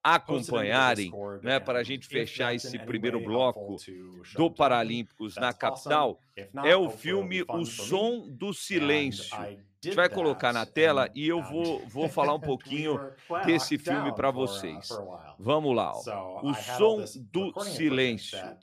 acompanharem né, para a gente fechar esse primeiro bloco do Paralímpicos na capital é o filme O Som do Silêncio. A gente vai colocar na tela e eu vou vou falar um pouquinho desse filme para vocês. Vamos lá, ó. o Som do Silêncio.